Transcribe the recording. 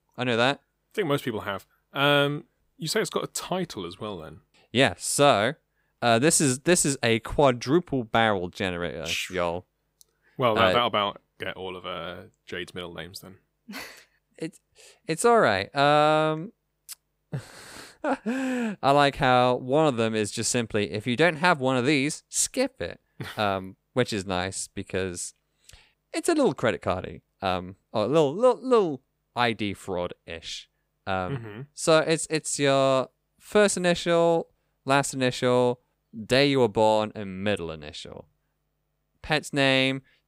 I know that. I think most people have. Um, you say it's got a title as well, then. Yeah. So uh, this is this is a quadruple barrel generator, y'all. Well, that uh, about get all of uh, Jade's middle names then? It's it's all right. Um I like how one of them is just simply if you don't have one of these, skip it, um, which is nice because it's a little credit cardy um, or a little little, little ID fraud ish. Um, mm-hmm. So it's it's your first initial, last initial, day you were born, and middle initial, pet's name,